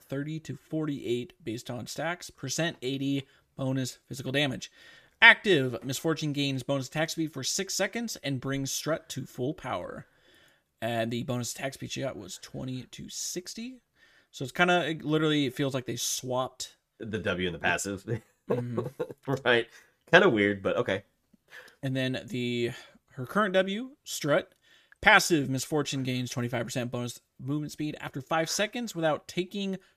30 to 48 based on stacks. Percent 80 bonus physical damage. Active misfortune gains bonus attack speed for six seconds and brings strut to full power. And the bonus attack speed she got was 20 to 60. So it's kind of it literally it feels like they swapped the W and the passive. mm-hmm. right. Kind of weird, but okay. And then the her current W, Strut. Passive Misfortune gains 25% bonus movement speed after 5 seconds without taking